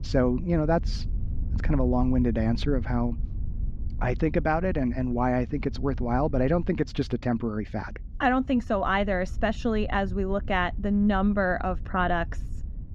so you know that's that's kind of a long-winded answer of how I think about it and, and why I think it's worthwhile, but I don't think it's just a temporary fad. I don't think so either, especially as we look at the number of products,